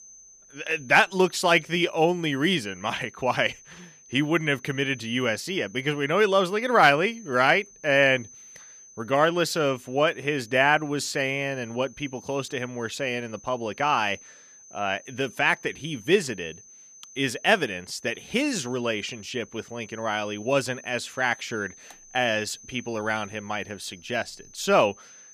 That looks like the only reason, Mike, why he wouldn't have committed to USC yet, because we know he loves Lincoln Riley, right? And. Regardless of what his dad was saying and what people close to him were saying in the public eye, uh, the fact that he visited is evidence that his relationship with Lincoln Riley wasn't as fractured as people around him might have suggested. So,